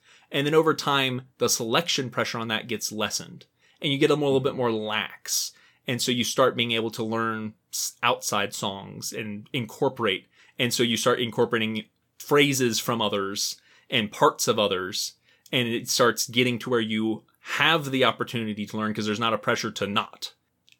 and then over time the selection pressure on that gets lessened and you get a, more, a little bit more lax and so you start being able to learn Outside songs and incorporate, and so you start incorporating phrases from others and parts of others, and it starts getting to where you have the opportunity to learn because there's not a pressure to not,